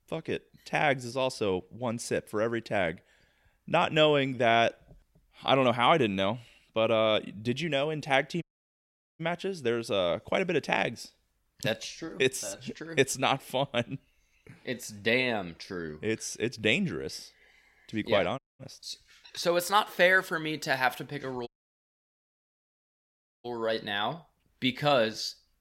Fuck it. Tags is also one sip for every tag. Not knowing that, I don't know how I didn't know. But uh, did you know, in tag team matches, there's a uh, quite a bit of tags. That's true. It's That's true. It's not fun. It's damn true. It's it's dangerous, to be quite yeah. honest so it's not fair for me to have to pick a rule right now because